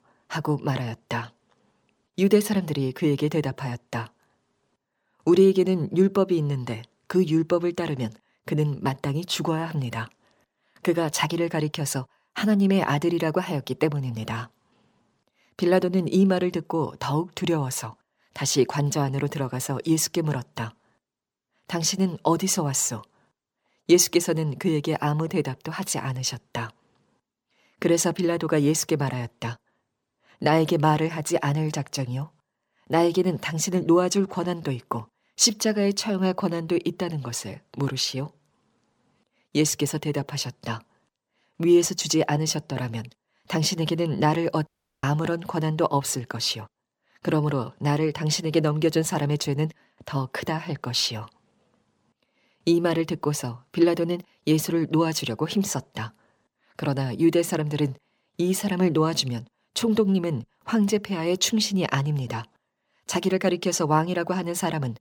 하고 말하였다. 유대 사람들이 그에게 대답하였다. 우리에게는 율법이 있는데 그 율법을 따르면 그는 마땅히 죽어야 합니다. 그가 자기를 가리켜서 하나님의 아들이라고 하였기 때문입니다. 빌라도는 이 말을 듣고 더욱 두려워서 다시 관저 안으로 들어가서 예수께 물었다. 당신은 어디서 왔소? 예수께서는 그에게 아무 대답도 하지 않으셨다. 그래서 빌라도가 예수께 말하였다. 나에게 말을 하지 않을 작정이요? 나에게는 당신을 놓아줄 권한도 있고 십자가에 처형할 권한도 있다는 것을 모르시오? 예수께서 대답하셨다. 위에서 주지 않으셨더라면 당신에게는 나를 어찌할 아무런 권한도 없을 것이요. 그러므로 나를 당신에게 넘겨준 사람의 죄는 더 크다 할 것이요. 이 말을 듣고서 빌라도는 예수를 놓아주려고 힘썼다. 그러나 유대 사람들은 이 사람을 놓아주면 총독님은 황제폐하의 충신이 아닙니다. 자기를 가리켜서 왕이라고 하는 사람은